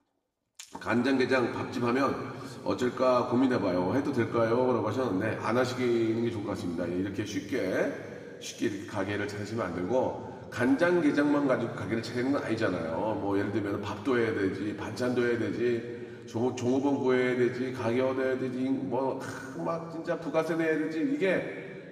간장 게장 밥집 하면 어쩔까 고민해봐요. 해도 될까요? 라고 하셨는데, 안 하시는 게 좋을 것 같습니다. 이렇게 쉽게, 쉽게 이렇게 가게를 차리시면 안 되고, 간장 게장만 가지고 가게를 차리는 건 아니잖아요. 뭐, 예를 들면 밥도 해야 되지, 반찬도 해야 되지, 종, 종업원 구해야 되지, 가게 얻어야 되지, 뭐, 하, 막, 진짜 부가세 내야 되지. 이게,